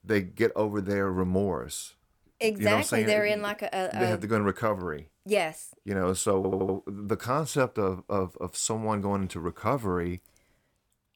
they get over their remorse exactly you know they're in like a, a they have a, to go in recovery yes you know so the concept of of, of someone going into recovery